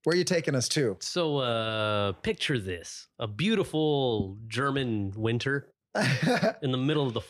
are you taking us to so uh, picture this a beautiful german winter in the middle of the